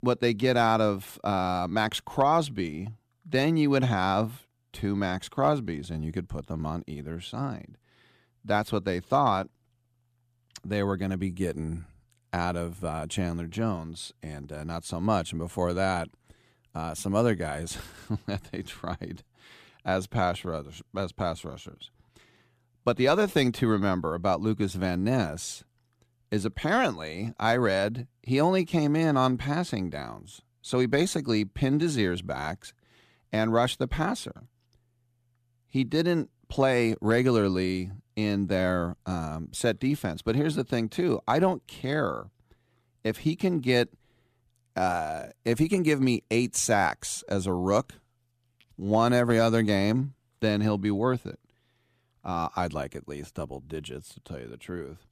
what they get out of uh, max crosby, then you would have two max crosbys and you could put them on either side. that's what they thought they were going to be getting out of uh, chandler jones and uh, not so much. and before that, uh, some other guys that they tried as pass, rush- as pass rushers. but the other thing to remember about lucas van ness, Is apparently, I read, he only came in on passing downs. So he basically pinned his ears back and rushed the passer. He didn't play regularly in their um, set defense. But here's the thing, too. I don't care if he can get, uh, if he can give me eight sacks as a rook, one every other game, then he'll be worth it. Uh, I'd like at least double digits, to tell you the truth.